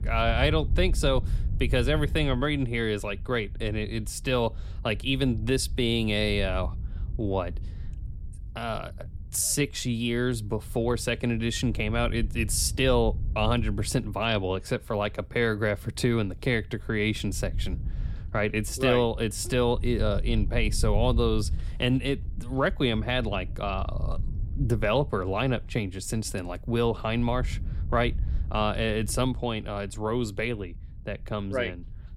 I, I don't think so because everything i'm reading here is like great and it, it's still like even this being a uh, what uh 6 years before second edition came out it, it's still 100% viable except for like a paragraph or two in the character creation section right it's still right. it's still uh, in pace so all those and it requiem had like uh developer lineup changes since then like will heinmarsh right uh at some point uh it's rose bailey that comes right. in